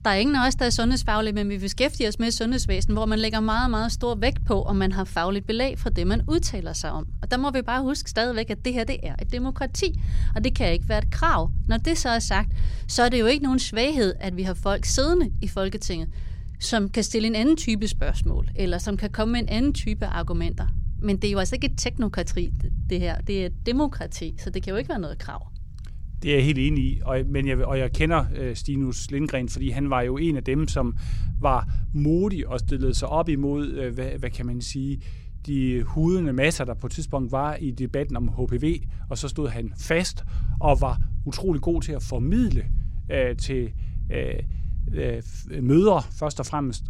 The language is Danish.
Der er ingen af os, der er sundhedsfaglige, men vi beskæftiger os med sundhedsvæsen, hvor man lægger meget, meget stor vægt på, om man har fagligt belag for det, man udtaler sig om. Og der må vi bare huske stadigvæk, at det her det er et demokrati, og det kan ikke være et krav. Når det så er sagt, så er det jo ikke nogen svaghed, at vi har folk siddende i Folketinget, som kan stille en anden type spørgsmål, eller som kan komme med en anden type argumenter. Men det er jo altså ikke et teknokrati, det her. Det er et demokrati, så det kan jo ikke være noget krav. Det er jeg helt enig i, og jeg, og jeg kender Stinus Lindgren, fordi han var jo en af dem, som var modig og stillede sig op imod, hvad, hvad kan man sige, de hudende masser, der på et tidspunkt var i debatten om HPV, og så stod han fast og var utrolig god til at formidle til mødre, først og fremmest,